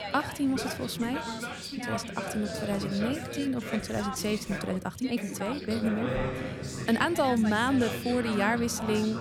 was het volgens mij, van 2018 op 2019, of van 2017 op 2018, een van twee, ik weet het niet meer. Een aantal maanden voor de jaarwisseling